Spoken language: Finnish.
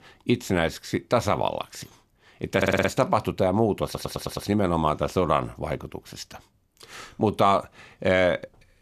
itsenäiseksi tasavallaksi. Et tässä tapahtui tämä muutos nimenomaan tämän sodan vaikutuksesta. Mutta